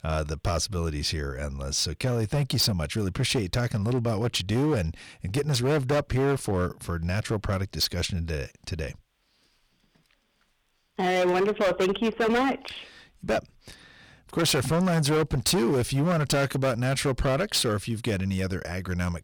uh, the possibilities here are endless. So Kelly, thank you so much. Really appreciate you talking a little about what you do and and getting us revved up here for, for natural product discussion today. All right, wonderful. Thank you so much. You bet. Of course, our phone lines are open too if you want to talk about natural products or if you've got any other